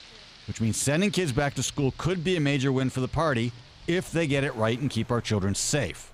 Which means sending kids back to school could be a major win for the party if they get it right and keep our children safe.